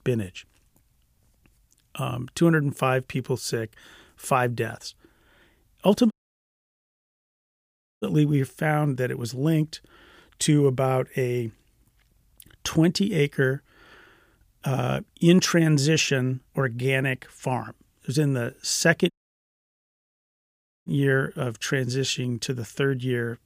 Um, two hundred and five people sick, five deaths. Ultimately, we found that it was linked. To about a 20 acre uh, in transition organic farm. It was in the second year of transitioning to the third year